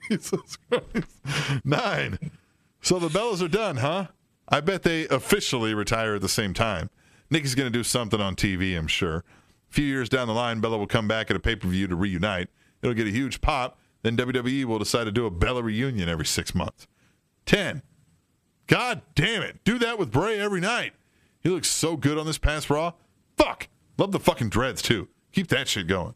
Nine. So the Bellas are done, huh? I bet they officially retire at the same time. Nikki's gonna do something on TV, I'm sure few years down the line bella will come back at a pay-per-view to reunite it'll get a huge pop then wwe will decide to do a bella reunion every six months 10 god damn it do that with bray every night he looks so good on this pass raw fuck love the fucking dreads too keep that shit